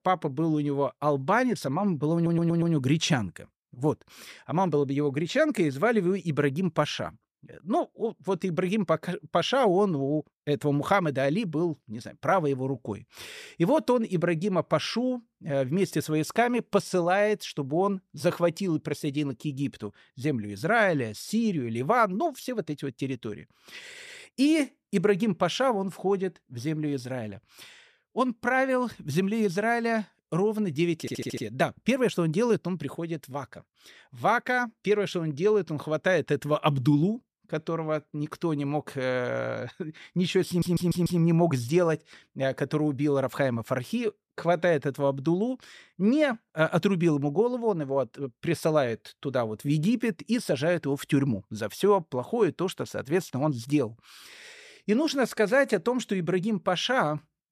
папа был у него албанец, а мама была у него гречанка. Вот, а мама была бы его гречанка и звали ее Ибрагим Паша. Ну вот Ибрагим Паша, он у этого Мухаммеда Али был, не знаю, правой его рукой. И вот он Ибрагима Пашу вместе с войсками посылает, чтобы он захватил и присоединил к Египту землю Израиля, Сирию, Ливан, ну все вот эти вот территории. И Ибрагим Паша, он входит в землю Израиля. Он правил в земле Израиля ровно 9 лет. Да, первое, что он делает, он приходит в Ака. В Ака первое, что он делает, он хватает этого Абдулу которого никто не мог, ничего с ним не мог сделать, который убил Рафхайма Фархи, хватает этого Абдулу, не отрубил ему голову, он его присылает туда, вот в Египет, и сажает его в тюрьму за все плохое, то, что, соответственно, он сделал. И нужно сказать о том, что Ибрагим Паша,